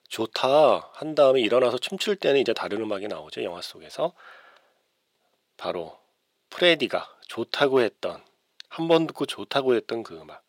좋다 한 다음에 일어나서 춤출 때는 이제 다른 음악이 나오죠. 영화 속에서 바로 프레디가 좋다고 했던. 한번 듣고 좋다고 했던 그 음악,